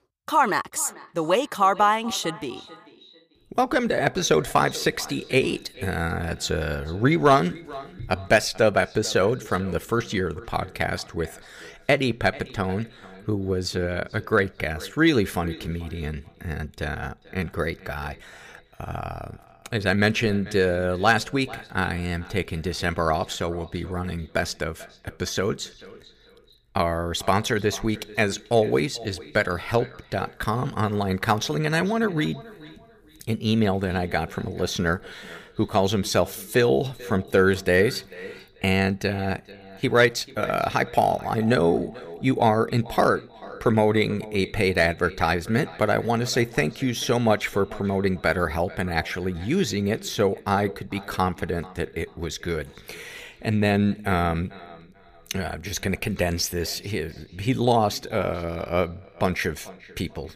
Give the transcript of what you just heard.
CarMax, the way car buying should be. Welcome to episode 568. Uh, it's a rerun, a best of episode from the first year of the podcast with Eddie Pepitone, who was a, a great guest, really funny comedian, and, uh, and great guy. Uh, as I mentioned uh, last week, I am taking December off, so we'll be running best of episodes. Our sponsor this week, as always, is betterhelp.com online counseling, and I want to read. An email that I got from a listener who calls himself Phil from Thursdays. And uh, he writes uh, Hi, Paul. I know you are in part promoting a paid advertisement, but I want to say thank you so much for promoting BetterHelp and actually using it so I could be confident that it was good. And then um, uh, I'm just going to condense this. He, he lost uh, a bunch of. People,